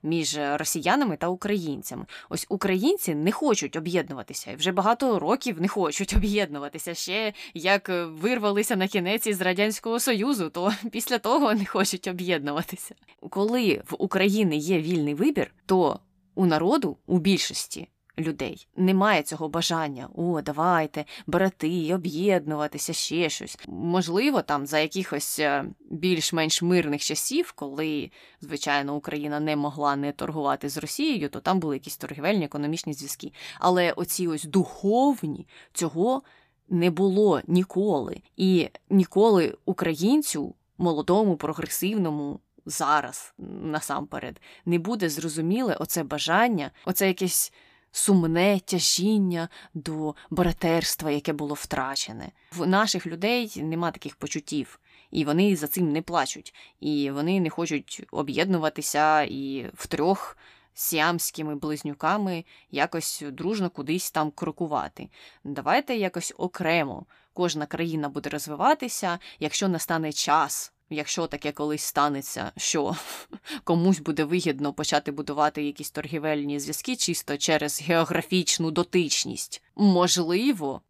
між росіянами та українцями. Ось українці не хочуть об'єднуватися, і вже багато років не хочуть об'єднуватися ще як вирвалися на кінець із радянського союзу, то після того не хочуть об'єднуватися. Коли в Україні є вільний вибір, то у народу у більшості. Людей немає цього бажання. О, давайте, брати, об'єднуватися ще щось. Можливо, там за якихось більш-менш мирних часів, коли, звичайно, Україна не могла не торгувати з Росією, то там були якісь торгівельні, економічні зв'язки. Але оці ось духовні цього не було ніколи. І ніколи Українцю, молодому, прогресивному, зараз насамперед не буде зрозуміле оце бажання, оце якесь. Сумне тяжіння до братерства, яке було втрачене. В наших людей нема таких почуттів, і вони за цим не плачуть, і вони не хочуть об'єднуватися і втрьох сіамськими близнюками якось дружно кудись там крокувати. Давайте якось окремо кожна країна буде розвиватися, якщо настане час. Якщо таке колись станеться, що комусь буде вигідно почати будувати якісь торгівельні зв'язки чисто через географічну дотичність, можливо,